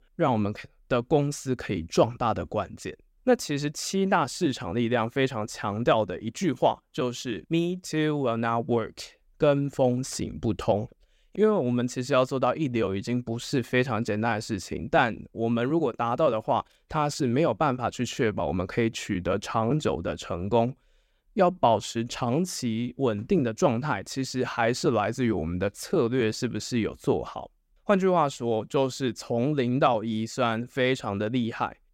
，让我们的公司可以壮大的关键。那其实七大市场力量非常强调的一句话就是 “Me too will not work”，跟风行不通。因为我们其实要做到一流，已经不是非常简单的事情。但我们如果达到的话，它是没有办法去确保我们可以取得长久的成功。要保持长期稳定的状态，其实还是来自于我们的策略是不是有做好。换句话说，就是从零到一，虽然非常的厉害